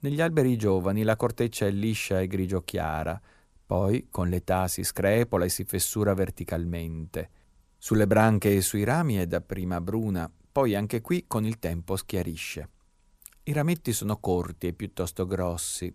Negli alberi giovani la corteccia è liscia e grigio chiara, poi, con l'età, si screpola e si fessura verticalmente. Sulle branche e sui rami è dapprima bruna, poi anche qui con il tempo schiarisce. I rametti sono corti e piuttosto grossi,